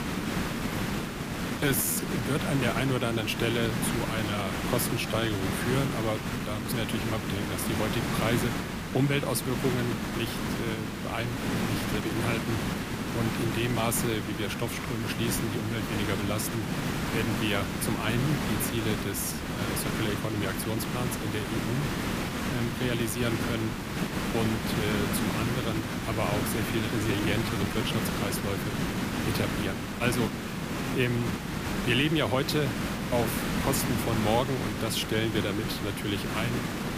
Es wird an der einen oder anderen Stelle zu einer Kostensteigerung führen. Aber da müssen wir natürlich immer bedenken, dass die heutigen Preise Umweltauswirkungen nicht beinhalten. Und in dem Maße, wie wir Stoffströme schließen, die Umwelt weniger belasten, werden wir zum einen die Ziele des Circular Economy Aktionsplans in der EU realisieren können und zum anderen aber auch sehr viel resilientere Wirtschaftskreisläufe etablieren. Also im wir leben ja heute auf Kosten von morgen und das stellen wir damit natürlich ein.